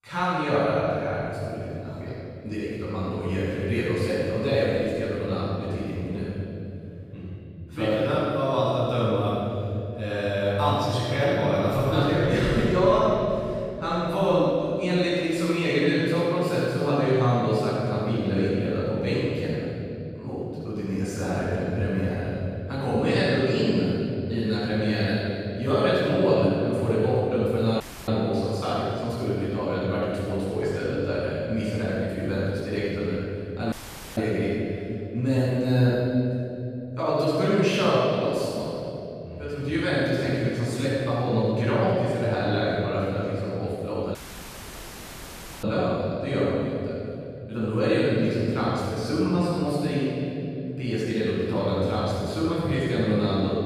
kan göra att det här då skulle kunna ske direkt. Om man då ger sig redo att sälja. Och det är ju om Cristiano Ronaldo blir tillgänglig nu. Mm. För... Vilket han av allt att döma eh, anser sig själv var i alla fall. ja, ja, ja, ja, han, han valde, enligt liksom egen utsag på något sätt, så hade ju han då sagt att han ville inleda på bänken mot Udinese här i premiären. Han kommer ju ändå in i den här premiären, gör ett mål, men får det bort under en armbågs offside, som skulle blivit avgörande, Bara till 2-2 istället, där eh, missräkning för Juventus direkt under Allegri. Men eh, Ja, då ska de ju köpa loss honom. Mm. Jag tror inte Juventus tänker liksom släppa honom gratis i det här läget bara för att liksom offloada lönen. Det gör man ju inte. Utan då är det ju en liksom transfersumma som måste in. PSG är redo att betala en transfersumma för Cristiano Ronaldo.